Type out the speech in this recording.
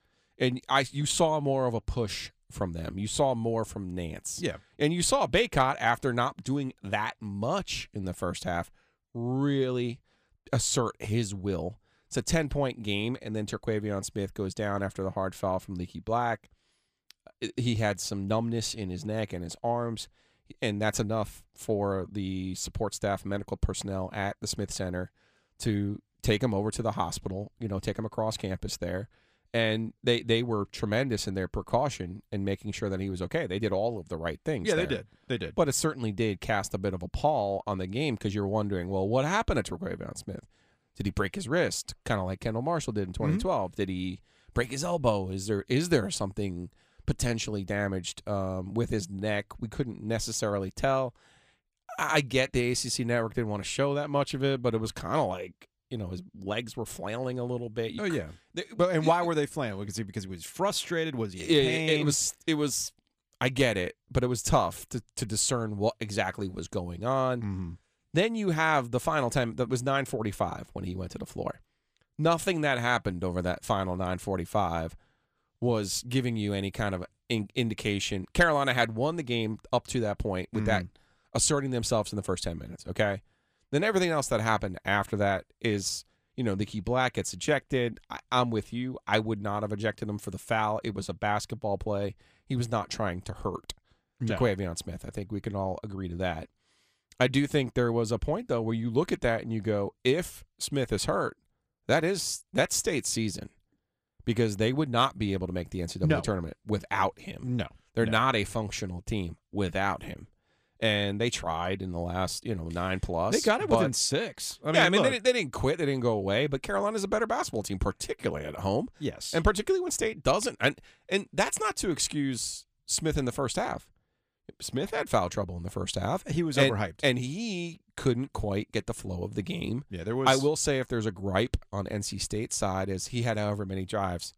and I you saw more of a push from them. You saw more from Nance. Yeah. And you saw Baycott after not doing that much in the first half really Assert his will. It's a ten-point game, and then Terquavion Smith goes down after the hard foul from Leaky Black. He had some numbness in his neck and his arms, and that's enough for the support staff, medical personnel at the Smith Center, to take him over to the hospital. You know, take him across campus there and they they were tremendous in their precaution and making sure that he was okay they did all of the right things yeah there. they did they did but it certainly did cast a bit of a pall on the game because you're wondering well what happened to troy smith did he break his wrist kind of like kendall marshall did in 2012 mm-hmm. did he break his elbow is there is there something potentially damaged um, with his neck we couldn't necessarily tell i get the acc network didn't want to show that much of it but it was kind of like you know his legs were flailing a little bit. Oh yeah. But and why were they flailing? Because he because he was frustrated. Was he? In it, pain? it was. It was. I get it. But it was tough to to discern what exactly was going on. Mm-hmm. Then you have the final time that was nine forty five when he went to the floor. Nothing that happened over that final nine forty five was giving you any kind of indication. Carolina had won the game up to that point with mm-hmm. that asserting themselves in the first ten minutes. Okay. Then everything else that happened after that is, you know, the key black gets ejected. I, I'm with you. I would not have ejected him for the foul. It was a basketball play. He was not trying to hurt to no. Quavion Smith. I think we can all agree to that. I do think there was a point though where you look at that and you go, if Smith is hurt, that is that's state season because they would not be able to make the NCAA no. tournament without him. No, they're no. not a functional team without him. And they tried in the last, you know, nine plus. They got it but, within six. I mean, yeah, I mean they, they didn't quit. They didn't go away. But Carolina is a better basketball team, particularly at home. Yes, and particularly when State doesn't. And and that's not to excuse Smith in the first half. Smith had foul trouble in the first half. He was and, overhyped, and he couldn't quite get the flow of the game. Yeah, there was. I will say, if there's a gripe on NC State side, is he had however many drives,